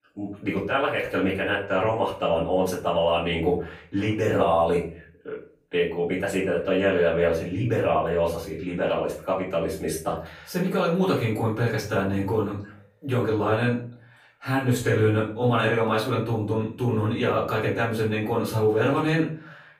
niin kuin tällä hetkellä mikä näyttää romahtavan on se tavallaan niin kuin liberaali, niin kuin mitä siitä on jäljellä vielä se liberaali osa siitä liberaalista kapitalismista. Se mikä oli muutakin kuin pelkästään niin kuin jonkinlainen hännystelyn, oman eriomaisuuden tunnun ja kaiken tämmöisen niin kuin savuverho, niin